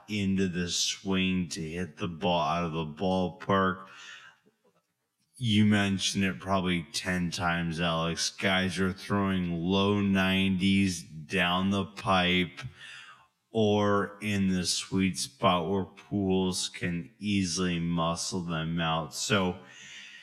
into the swing to hit the ball out of the ballpark you mentioned it probably 10 times alex guys are throwing low 90s down the pipe or in the sweet spot where pools can easily muscle them out, so